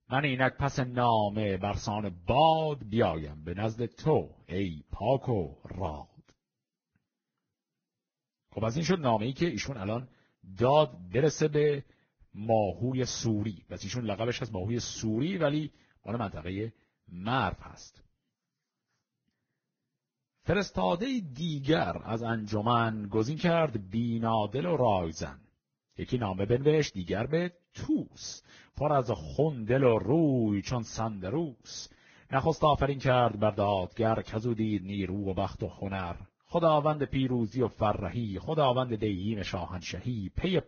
من اینک پس نامه برسان باد بیایم به نزد تو ای پاک و راد خب از این شد نامه ای که ایشون الان داد برسه به ماهوی سوری پس ایشون لقبش از ماهوی سوری ولی مال منطقه مرف هست فرستاده دیگر از انجمن گزین کرد بینادل و رایزن یکی نامه بنوشت دیگر به توس پر از خون دل و روی چون سندروس نخست آفرین کرد بر دادگر کزو دید نیرو و بخت و هنر خداوند پیروزی و فرهی خداوند دیهیم شاهنشهی پی